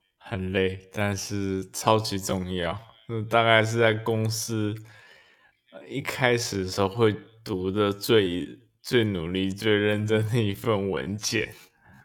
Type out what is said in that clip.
很累，但是超级重要。那大概是在公司一开始的时候会读的最最努力、最认真的一份文件